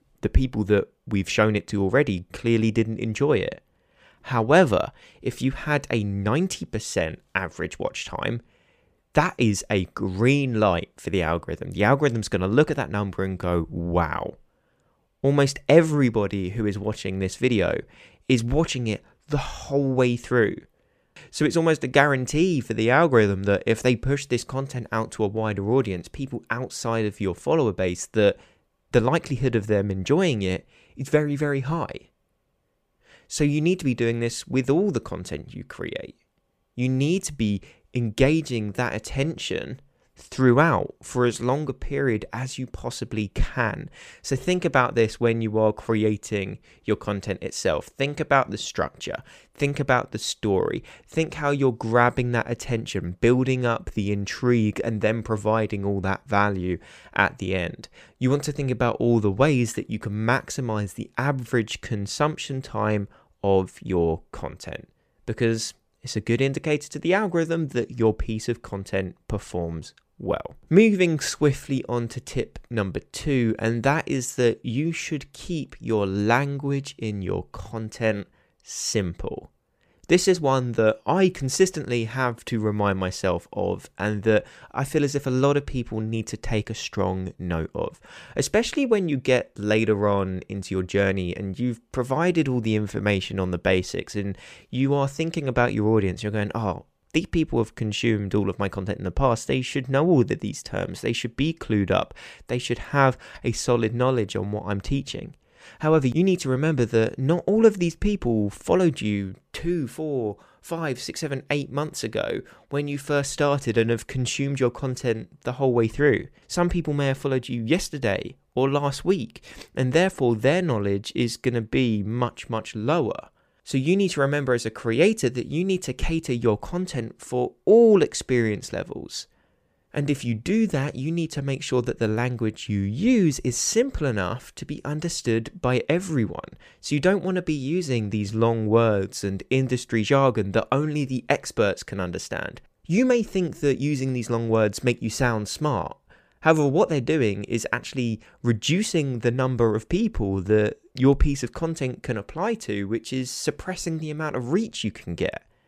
the people that we've shown it to already clearly didn't enjoy it. However, if you had a 90% average watch time, that is a green light for the algorithm. The algorithm's going to look at that number and go, Wow, almost everybody who is watching this video is watching it the whole way through. So it's almost a guarantee for the algorithm that if they push this content out to a wider audience, people outside of your follower base, that the likelihood of them enjoying it is very, very high. So you need to be doing this with all the content you create. You need to be Engaging that attention throughout for as long a period as you possibly can. So, think about this when you are creating your content itself. Think about the structure, think about the story, think how you're grabbing that attention, building up the intrigue, and then providing all that value at the end. You want to think about all the ways that you can maximize the average consumption time of your content because. It's a good indicator to the algorithm that your piece of content performs well. Moving swiftly on to tip number two, and that is that you should keep your language in your content simple. This is one that I consistently have to remind myself of, and that I feel as if a lot of people need to take a strong note of, especially when you get later on into your journey and you've provided all the information on the basics and you are thinking about your audience. You're going, oh, these people have consumed all of my content in the past. They should know all of the, these terms. They should be clued up. They should have a solid knowledge on what I'm teaching. However, you need to remember that not all of these people followed you two, four, five, six, seven, eight months ago when you first started and have consumed your content the whole way through. Some people may have followed you yesterday or last week and therefore their knowledge is going to be much, much lower. So you need to remember as a creator that you need to cater your content for all experience levels. And if you do that, you need to make sure that the language you use is simple enough to be understood by everyone. So, you don't want to be using these long words and industry jargon that only the experts can understand. You may think that using these long words make you sound smart. However, what they're doing is actually reducing the number of people that your piece of content can apply to, which is suppressing the amount of reach you can get.